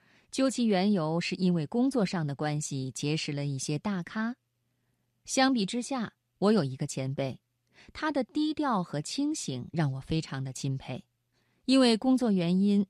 究其缘由，是因为工作上的关系结识了一些大咖。相比之下，我有一个前辈，他的低调和清醒让我非常的钦佩。因为工作原因